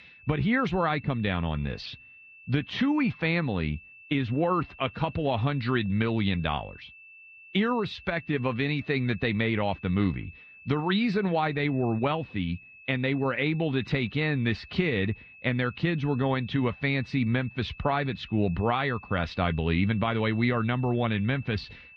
But here's where I come down on this. The Tui family is worth a couple of hundred million dollars, irrespective of anything that they made off the movie. The reason why they were wealthy and they were able to take in this kid and their kids were going to a fancy Memphis private school, Briarcrest, I believe. And by the way, we are number one in Memphis.